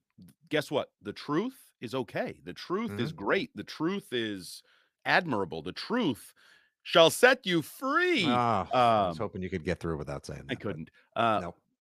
guess what? The truth is okay. The truth mm-hmm. is great. The truth is admirable. The truth shall set you free. Oh, um, I was hoping you could get through without saying that, I couldn't. Uh, no. Nope.